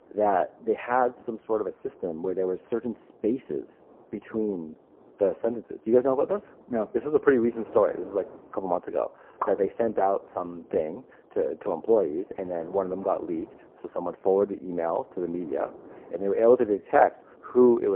that they had some sort of a system where there were certain spaces between the sentences. Do you guys know about this? No. This was a pretty recent story. This is like a couple months ago that they sent out something to, to employees and then one of them got leaked. So someone forwarded the email to the media and they were able to detect who it